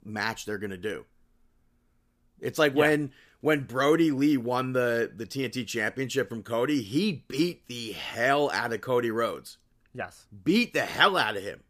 match they're going to do. It's like yeah. when, when Brody Lee won the, the TNT championship from Cody, he beat the hell out of Cody Rhodes. Yes. Beat the hell out of him.